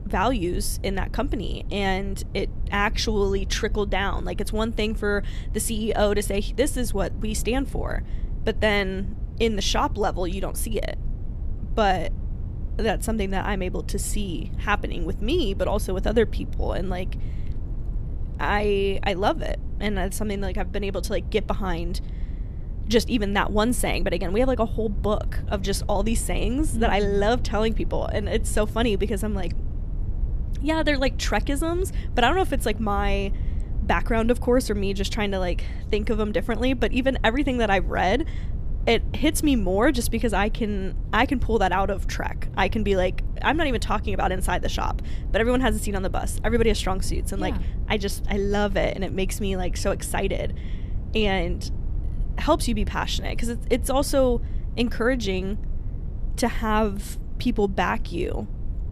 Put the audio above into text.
values in that company and it actually trickled down like it's one thing for the ceo to say this is what we stand for but then in the shop level you don't see it but that's something that i'm able to see happening with me but also with other people and like i i love it and that's something that, like i've been able to like get behind. Just even that one saying. But again, we have like a whole book of just all these sayings mm-hmm. that I love telling people. And it's so funny because I'm like, yeah, they're like Trekisms. But I don't know if it's like my background, of course, or me just trying to like think of them differently. But even everything that I've read, it hits me more just because I can, I can pull that out of Trek. I can be like, I'm not even talking about inside the shop, but everyone has a seat on the bus. Everybody has strong suits. And yeah. like, I just, I love it. And it makes me like so excited. And, Helps you be passionate because it's, it's also encouraging to have people back you